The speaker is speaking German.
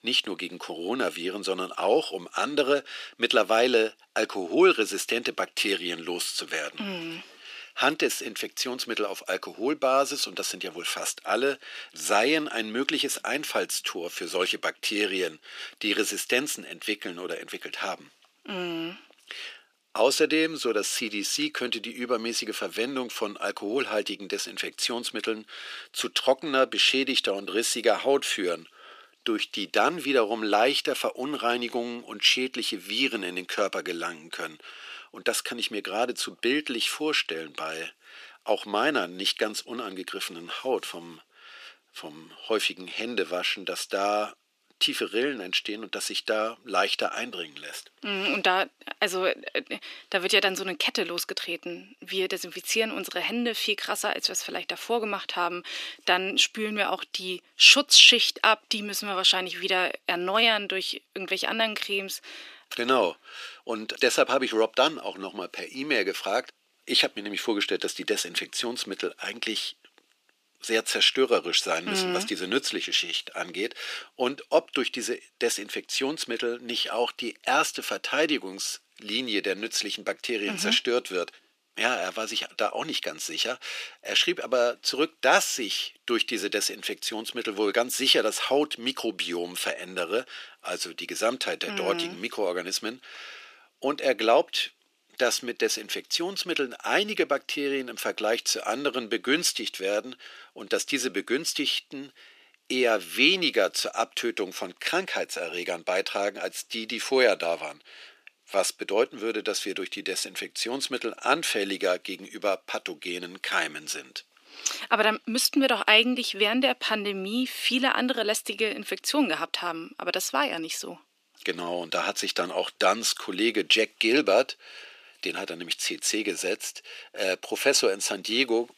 nicht nur gegen Coronaviren, sondern auch um andere, mittlerweile alkoholresistente Bakterien loszuwerden. Mhm. Handdesinfektionsmittel auf Alkoholbasis, und das sind ja wohl fast alle, seien ein mögliches Einfallstor für solche Bakterien, die Resistenzen entwickeln oder entwickelt haben. Mhm. Außerdem, so das CDC, könnte die übermäßige Verwendung von alkoholhaltigen Desinfektionsmitteln zu trockener, beschädigter und rissiger Haut führen, durch die dann wiederum leichter Verunreinigungen und schädliche Viren in den Körper gelangen können. Und das kann ich mir geradezu bildlich vorstellen bei auch meiner nicht ganz unangegriffenen Haut vom, vom häufigen Händewaschen, dass da tiefe Rillen entstehen und dass sich da leichter eindringen lässt. Und da, also, da wird ja dann so eine Kette losgetreten. Wir desinfizieren unsere Hände viel krasser, als wir es vielleicht davor gemacht haben. Dann spülen wir auch die Schutzschicht ab, die müssen wir wahrscheinlich wieder erneuern durch irgendwelche anderen Cremes. Genau. Und deshalb habe ich Rob dann auch nochmal per E-Mail gefragt. Ich habe mir nämlich vorgestellt, dass die Desinfektionsmittel eigentlich sehr zerstörerisch sein müssen, mhm. was diese nützliche Schicht angeht. Und ob durch diese Desinfektionsmittel nicht auch die erste Verteidigungslinie der nützlichen Bakterien mhm. zerstört wird. Ja, er war sich da auch nicht ganz sicher. Er schrieb aber zurück, dass sich durch diese Desinfektionsmittel wohl ganz sicher das Hautmikrobiom verändere, also die Gesamtheit der dortigen mhm. Mikroorganismen. Und er glaubt, dass mit Desinfektionsmitteln einige Bakterien im Vergleich zu anderen begünstigt werden und dass diese Begünstigten eher weniger zur Abtötung von Krankheitserregern beitragen als die, die vorher da waren. Was bedeuten würde, dass wir durch die Desinfektionsmittel anfälliger gegenüber pathogenen Keimen sind. Aber dann müssten wir doch eigentlich während der Pandemie viele andere lästige Infektionen gehabt haben. Aber das war ja nicht so. Genau, und da hat sich dann auch Dunns Kollege Jack Gilbert, den hat er nämlich CC gesetzt, äh, Professor in San Diego,